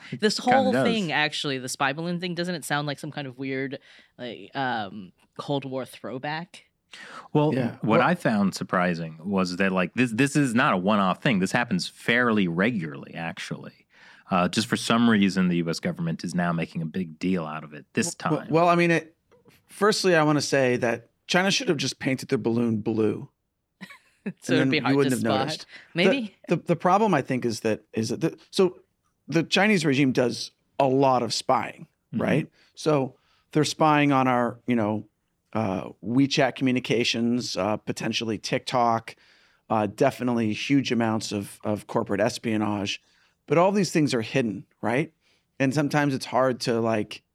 This whole thing, does. actually, the spy balloon thing, doesn't it sound like some kind of weird, like, um Cold War throwback? Well, yeah. what well, I found surprising was that, like, this this is not a one off thing. This happens fairly regularly, actually. Uh, just for some reason, the U.S. government is now making a big deal out of it this time. Well, well I mean, it, firstly, I want to say that China should have just painted their balloon blue. So it wouldn't to have spy. noticed. Maybe the, the the problem I think is that is that the, so the Chinese regime does a lot of spying, mm-hmm. right? So they're spying on our you know uh, WeChat communications, uh, potentially TikTok, uh, definitely huge amounts of of corporate espionage. But all these things are hidden, right? And sometimes it's hard to like